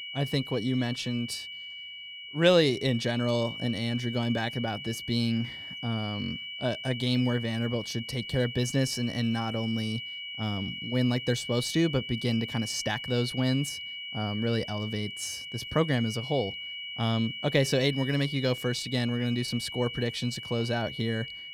I think what you mentioned. Really, in general, and Andrew going back about this being um, a, a game where Vanderbilt should take care of business and, and not only um, win like they're supposed to, but begin to kind of stack those wins. Um, really elevates this program as a whole. Um, okay, so Aiden, we're gonna make you go first again. We're gonna do some score predictions to close out here.